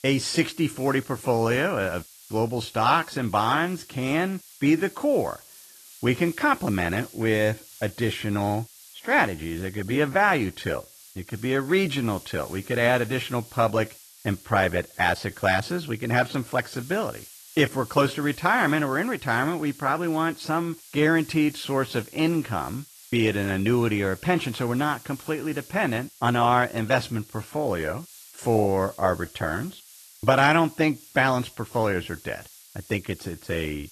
a 60-40 portfolio of Global stocks and bonds can be the core. We can complement it with additional strategies. It could be a value tilt. It could be a regional tilt. We could add additional public and private asset classes. We can have some flexibility. If we're close to retirement or in retirement, we probably want some guaranteed source of income, be it an annuity or a pension, so we're not completely dependent on our investment portfolio for our returns. But I don't think balanced portfolios are dead. I think it's, it's a,